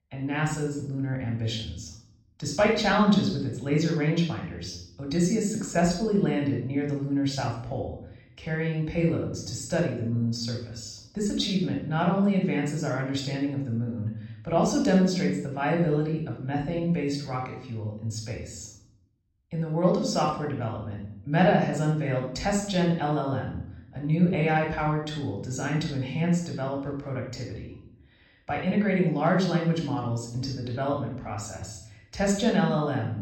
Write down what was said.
and NASA's lunar ambitions. Despite challenges with its laser rangefinders, Odysseus successfully landed near the lunar South Pole, carrying payloads to study the Moon's surface. This achievement not only advances our understanding of the Moon, but also demonstrates the viability of methane based rocket fuel in space. In the world of software development, META has unveiled TestGen LLM. A new AI powered tool designed to enhance developer productivity. By integrating large language models into the development process, TestGen LLM